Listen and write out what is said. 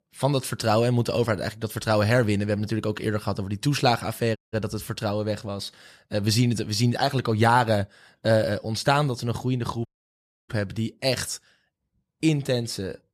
uh, van dat vertrouwen? En moet de overheid eigenlijk dat vertrouwen herwinnen? We hebben natuurlijk ook eerder gehad over die toeslagenaffaire dat het vertrouwen weg was. Uh, we, zien het, we zien het eigenlijk al jaren uh, ontstaan. Dat we een groeiende groep hebben die echt intense